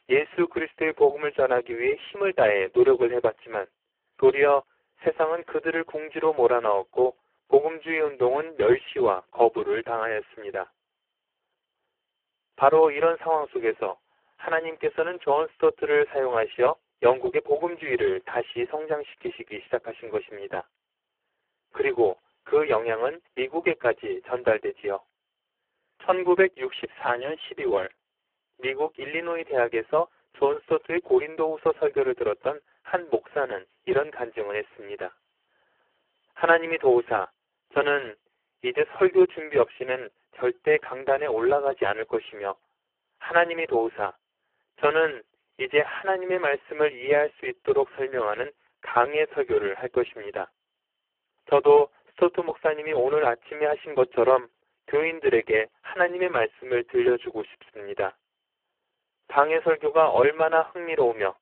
예수 그리스도의 복음을 전하기 위해 힘을 다해 노력을 해봤지만 도리어 세상은 그들을 궁지로 몰아넣었고 복음주의 운동은 멸시와 거부를 당하였습니다. 바로 이런 상황 속에서 하나님께서는 존 스터트를 사용하시어 영국의 복음주의를 다시 성장시키시기 시작하신 것입니다. 그리고 그 영향은 미국에까지 전달되지요. 1964년 12월 미국 일리노이 대학에서 존 스토트의 고린도우서 설교를 들었던 한 목사는 이런 간증을 했습니다. 하나님이 도우사, 저는 이제 설교 준비 없이는 절대 강단에 올라가지 않을 것이며 하나님이 도우사, 저는 이제 하나님의 말씀을 이해할 수 있도록 설명하는 강의 설교를 할 것입니다. 저도 스토트 목사님이 오늘 아침에 하신 것처럼 교인들에게 하나님의 말씀을 들려주고 싶습니다. 강의설교가 얼마나 흥미로우며